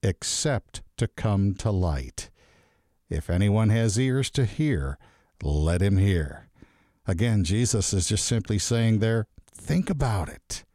except to come to light. If anyone has ears to hear, let him hear. Again, Jesus is just simply saying there, think about it.